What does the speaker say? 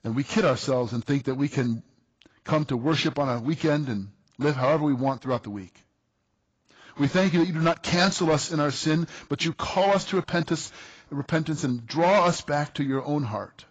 and we kid ourselves and think that we can come to worship on a weekend and live however we want throughout the week. We thank you that you do not cancel us in our sin, but you call us to repentance and draw us back to your own heart,